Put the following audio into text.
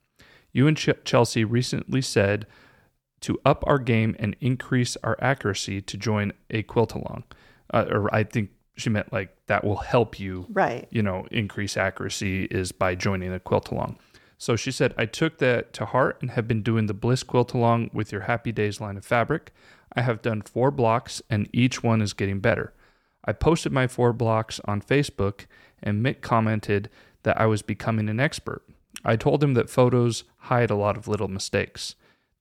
You and Ch- Chelsea recently said to up our game and increase our accuracy to join a quilt along. Uh, or I think she meant like that will help you, right? You know, increase accuracy is by joining a quilt along." So she said, I took that to heart and have been doing the Bliss Quilt along with your Happy Days line of fabric. I have done four blocks and each one is getting better. I posted my four blocks on Facebook and Mick commented that I was becoming an expert. I told him that photos hide a lot of little mistakes.